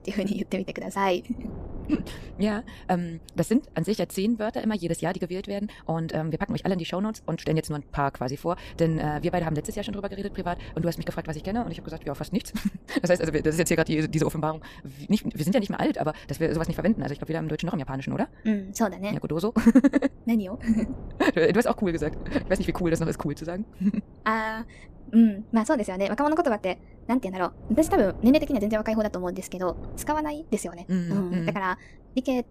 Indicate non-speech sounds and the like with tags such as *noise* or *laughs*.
ていう風に言ってみてください。*laughs* yeah. um... Das sind an sich ja zehn Wörter immer jedes Jahr, die gewählt werden. Und ähm, wir packen euch alle in die Shownotes und stellen jetzt nur ein paar quasi vor. Denn äh, wir beide haben letztes Jahr schon drüber geredet, privat, und du hast mich gefragt, was ich kenne. Und ich habe gesagt, ja, fast nichts. *laughs* das heißt, also, wir, das ist jetzt hier gerade die, diese Offenbarung. Wie, nicht, wir sind ja nicht mehr alt, aber dass wir sowas nicht verwenden. Also, ich glaube, weder im Deutschen noch im Japanischen, oder? Mm, so Ja, Kudoso. Ne. *laughs* 何を。ええ、どうせあ、こういがさ。ああ。うん、まあ、そ、so、うですよね。若者言葉って。なんて言うんだろう。私、多分、年齢的には全然若い方だと思うんですけど。使わないですよね。うん、だから。リケ